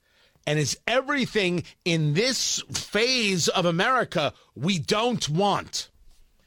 And it's everything in this phase of America we don't want.